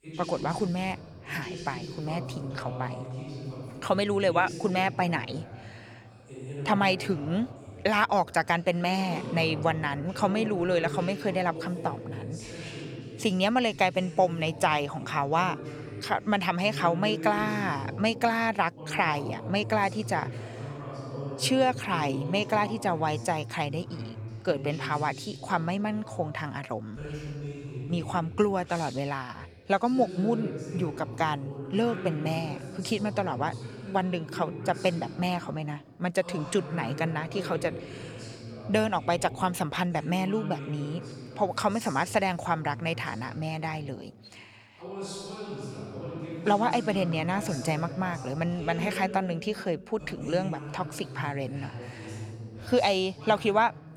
ปรากฏว่าคุณแม่หายไปคุณแม่ทิ้งเขาไปเขาไม่รู้เลยว่าคุณแม่ไปไหนทําไมถึงลาออกจากการเป็นแม่ในวันนั้นเขาไม่รู้เลยและเขาไม่เคยได้รับคําตอบนั้นสิ่งนี้มาเลยกลายเป็นปมในใจของเขาว่ามันทําให้เขาไม่กล้าไม่กล้ารักใครอะ่ะไม่กล้าที่จะเชื่อใครไม่กล้าที่จะไว้ใจใครได้อีกเกิดเป็นภาวะที่ความไม่มั่นคงทางอารมณ์มีความกลัวตลอดเวลาแล้วก็หมกมุ่นอยู่กับการเลิกเป็นแม่คือคิดมาตลอดว่าวันหนึ่งเขาจะเป็นแบบแม่เขาไหมนะมันจะถึงจุดไหนกันนะที่เขาจะเดินออกไปจากความสัมพันธ์แบบแม่ลูกแบบนี้เพราะาเขาไม่สามารถแสดงความรักในฐานะแม่ได้เลยเราว่าไอ้ประเด็นเนี้ยน่าสนใจมากๆเลยมันมันคล้ายๆตอนนึงที่เคยพูดถึงเรื่องแบบท็อกซิกพาร์เรนต์เนาะคือไอเราคิดว่า